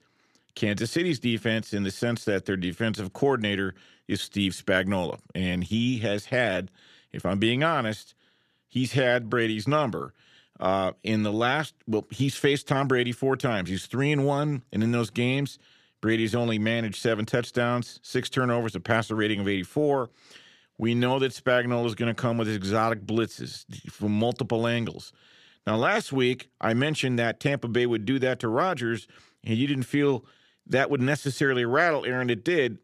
Kansas City's defense, in the sense that their defensive coordinator is Steve Spagnuolo, and he has had, if I'm being honest, he's had Brady's number. Uh, in the last, well, he's faced Tom Brady four times. He's three and one, and in those games, Brady's only managed seven touchdowns, six turnovers, a passer rating of 84. We know that Spagnuolo is going to come with his exotic blitzes from multiple angles. Now, last week I mentioned that Tampa Bay would do that to Rodgers, and you didn't feel that would necessarily rattle Aaron. It did.